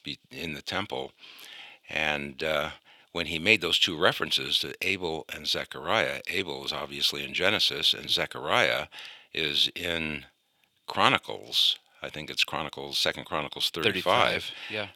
be- in the temple? And uh, when he made those two references to Abel and Zechariah, Abel is obviously in Genesis, and Zechariah is in Chronicles. I think it's Chronicles, Second Chronicles, thirty-five. 35. Yeah,